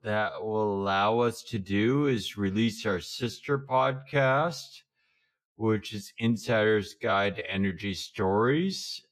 that will allow us to do is release our sister podcast, which is Insider's Guide to Energy Stories.